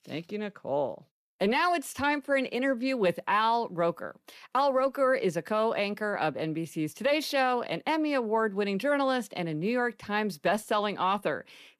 Thank you, Nicole. And now it's time for an interview with Al Roker. Al Roker is a co-anchor of NBC's Today Show, an Emmy Award-winning journalist, and a New York Times best-selling author.